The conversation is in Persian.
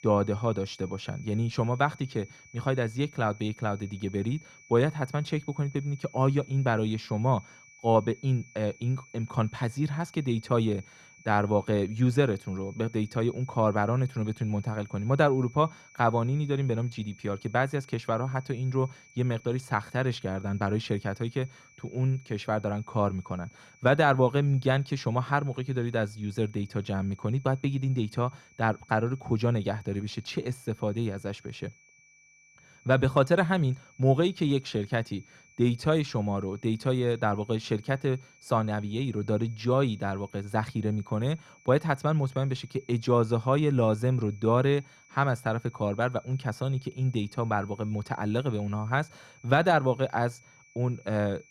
داده ها داشته باشند یعنی شما وقتی که میخواید از یک کلاود به یک کلاود دیگه برید باید حتما چک بکنید ببینید که آیا این برای شما این این امکان پذیر هست که دیتای در واقع یوزرتون رو به دیتای اون کاربرانتون رو بتونید منتقل کنید ما در اروپا قوانینی داریم به نام جی که بعضی از کشورها حتی این رو یه مقداری سخترش کردن برای شرکت هایی که تو اون کشور دارن کار میکنن و در واقع میگن که شما هر موقعی که دارید از یوزر دیتا جمع میکنید باید بگید این دیتا در قرار کجا نگهداری بشه چه استفاده ای ازش بشه و به خاطر همین موقعی که یک شرکتی دیتای شما رو دیتای در واقع شرکت ثانویه رو داره جایی در واقع ذخیره میکنه باید حتما مطمئن بشه که اجازه های لازم رو داره هم از طرف کاربر و اون کسانی که این دیتا بر واقع متعلق به اونها هست و در واقع از اون